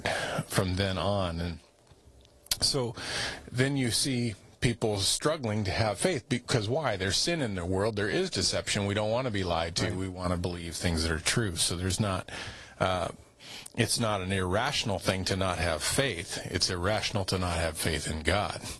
from then on and so then you see People struggling to have faith because why there's sin in the world there is deception we don't want to be lied to right. we want to believe things that are true so there's not uh, it's not an irrational thing to not have faith it's irrational to not have faith in God